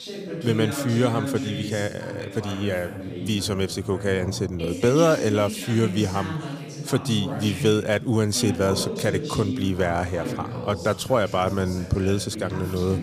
vil man fyre ham, fordi, vi, kan, fordi ja, vi som FCK kan ansætte noget bedre, eller fyre vi ham, fordi vi ved, at uanset hvad, så kan det kun blive værre herfra. Og der tror jeg bare, at man på ledelsesgangene nåede